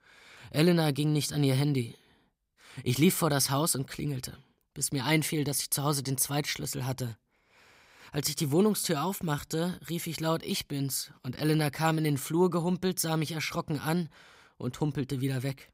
Elena ging nicht an ihr Handy. Ich lief vor das Haus und klingelte, bis mir einfiel, dass ich zu Hause den Zweitschlüssel hatte. Als ich die Wohnungstür aufmachte, rief ich laut, ich bin's, und Elena kam in den Flur gehumpelt, sah mich erschrocken an und humpelte wieder weg.